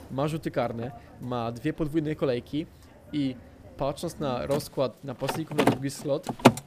Ma rzuty karne, ma dwie podwójne kolejki i patrząc na rozkład napastników na drugi slot,